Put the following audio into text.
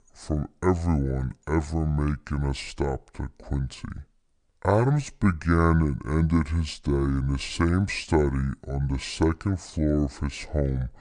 from everyone ever making a stop to Quincy. Adams began and ended his day in the same study on the second floor of his home,